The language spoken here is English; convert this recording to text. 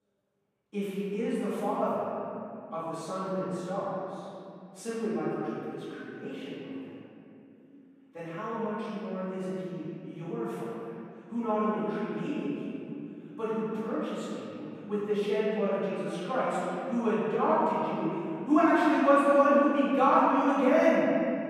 if he is the father of the sun, moon, and stars, simply by virtue of his creation of them, then how much more isn't he your father, who not only created you, but who purchased you with the shed blood of Jesus Christ, who adopted you, who actually was the one who begot you again